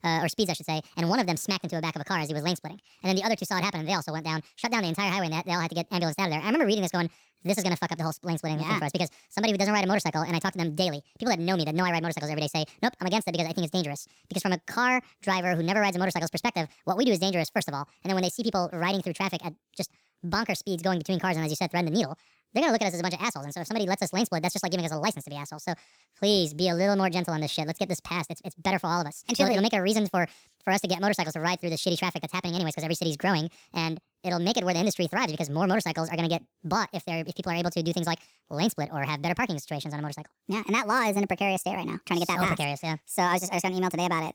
or speeds, I should say. And one of them smacked into the back of a car as he was lane splitting. And then the other two saw it happen and they also went down, shut down the entire highway, and that they all had to get ambulanced out of there. I remember reading this going, this is going to fuck up the whole lane splitting yeah. thing for us because somebody who doesn't ride a motorcycle and i talk to them daily people that know me that know i ride motorcycles everyday say nope i'm against it because i think it's dangerous because from a car driver who never rides a motorcycle's perspective what we do is dangerous first of all and then when they see people riding through traffic at just bonker speeds going between cars and as you said threading the needle they're going to look at us as a bunch of assholes and so if somebody lets us lane split that's just like giving us a license to be assholes so Please be a little more gentle on this shit. Let's get this passed. It's it's better for all of us. And truly, it'll, it'll make it a reason for for us to get motorcycles to ride through this shitty traffic that's happening anyways. Because every city is growing, and it'll make it where the industry thrives because more motorcycles are going to get bought if they're if people are able to do things like lane split or have better parking situations on a motorcycle. Yeah, and that law is in a precarious state right now. Trying to get so that passed. Precarious, yeah. So, I was just I just got an email today about it